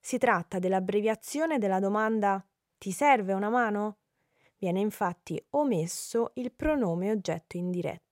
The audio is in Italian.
Si tratta dell'abbreviazione della domanda Ti serve una mano? Viene infatti omesso il pronome oggetto